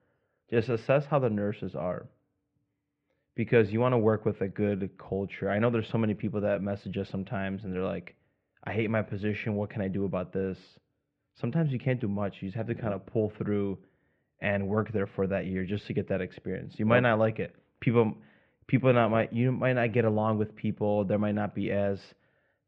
just assess how the nurses are because you want to work with a good culture. I know there's so many people that message us sometimes and they're like, I hate my position. What can I do about this? Sometimes you can't do much. You just have to kind of pull through and work there for that year just to get that experience. You yep. might not like it. People. People not might you might not get along with people. There might not be as